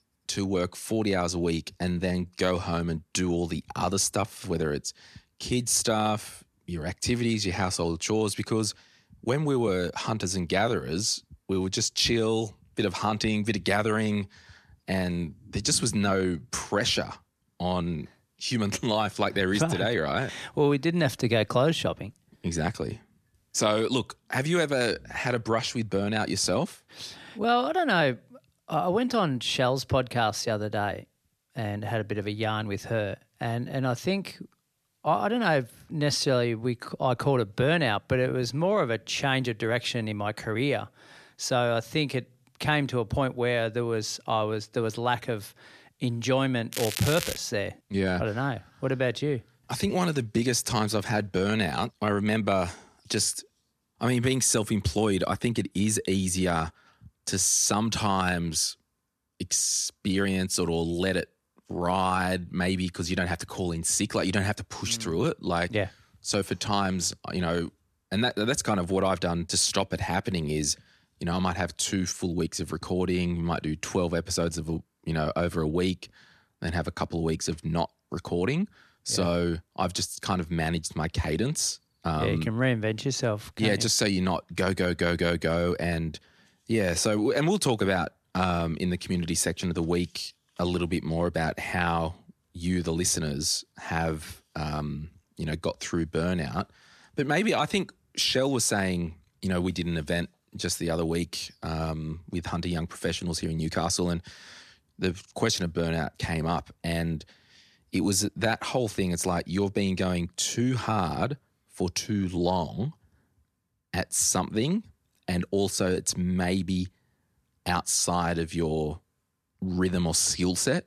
To work forty hours a week and then go home and do all the other stuff, whether it's kids' stuff, your activities, your household chores. Because when we were hunters and gatherers, we were just chill—bit of hunting, bit of gathering—and there just was no pressure on human life like there is right. today, right? Well, we didn't have to go clothes shopping. Exactly. So, look, have you ever had a brush with burnout yourself? Well, I don't know. I went on Shell's podcast the other day and had a bit of a yarn with her and, and I think I, I don't know if necessarily we I called it burnout but it was more of a change of direction in my career. So I think it came to a point where there was I was there was lack of enjoyment or purpose there. Yeah. I don't know. What about you? I think one of the biggest times I've had burnout, I remember just I mean being self-employed, I think it is easier to sometimes experience it or let it ride, maybe because you don't have to call in sick, like you don't have to push through it, like yeah. So for times, you know, and that that's kind of what I've done to stop it happening is, you know, I might have two full weeks of recording, you might do twelve episodes of a, you know over a week, then have a couple of weeks of not recording. Yeah. So I've just kind of managed my cadence. Um, yeah, you can reinvent yourself. Yeah, you? just so you're not go go go go go and. Yeah, so, and we'll talk about um, in the community section of the week a little bit more about how you, the listeners, have, um, you know, got through burnout. But maybe I think Shell was saying, you know, we did an event just the other week um, with Hunter Young Professionals here in Newcastle, and the question of burnout came up. And it was that whole thing it's like you've been going too hard for too long at something. And also, it's maybe outside of your rhythm or skill set.